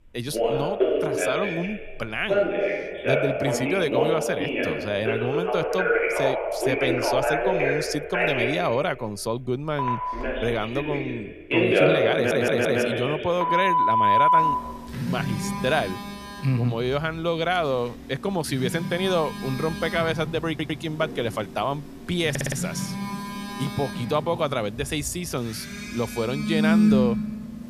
ellos no trazaron un plan desde el principio de cómo iba a ser esto. O sea, en algún momento esto se, se pensó hacer como un sitcom de media hora con Saul Goodman bregando con, con issues legales. Y yo no puedo creer la manera tan magistral. Mm-hmm. Como ellos han logrado, es como si hubiesen tenido un rompecabezas de Breaking Bad que le faltaban piezas y poquito a poco a través de seis seasons lo fueron llenando